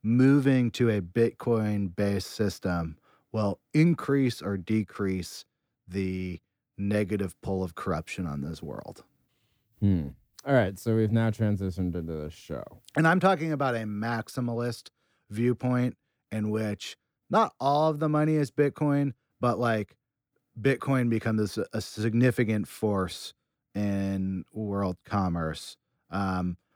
moving to a bitcoin-based system will increase or decrease the negative pull of corruption on this world? Hmm. All right, so we've now transitioned into the show. And I'm talking about a maximalist viewpoint in which not all of the money is Bitcoin, but like Bitcoin becomes a significant force in world commerce, um,